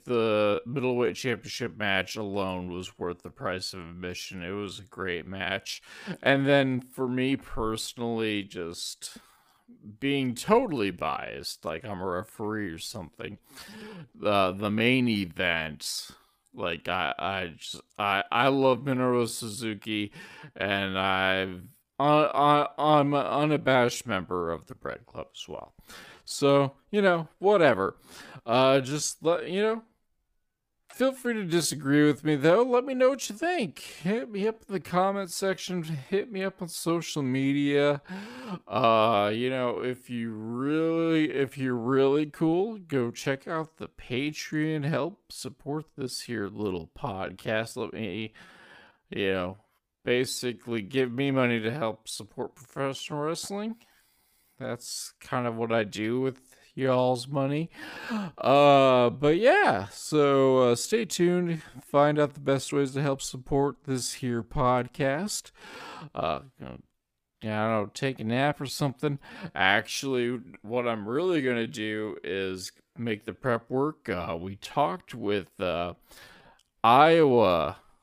the middleweight championship match alone was worth the price of admission. It was a great match. And then for me personally just being totally biased like I'm a referee or something, uh, the main event like I, I just i, I love minoru suzuki and I've, i have i'm an unabashed member of the bread club as well so you know whatever uh just let you know feel free to disagree with me though let me know what you think hit me up in the comment section hit me up on social media uh you know if you really if you're really cool go check out the patreon help support this here little podcast let me you know basically give me money to help support professional wrestling that's kind of what i do with y'all's money uh, but yeah so uh, stay tuned find out the best ways to help support this here podcast uh, i don't know take a nap or something actually what i'm really gonna do is make the prep work uh, we talked with uh, iowa